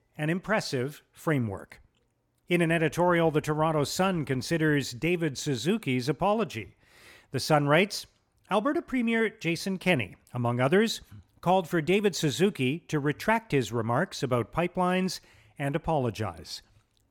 an impressive framework. In an editorial, the Toronto Sun considers David Suzuki's apology. The Sun writes Alberta Premier Jason Kenney, among others, called for David Suzuki to retract his remarks about pipelines and apologize.